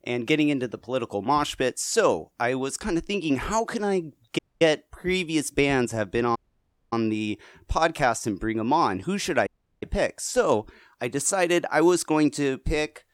and getting into the political mosh pit. So I was kind of thinking, how can I get previous bands have been on the podcast and bring them on? Who should I pick? So I decided I was going to pick.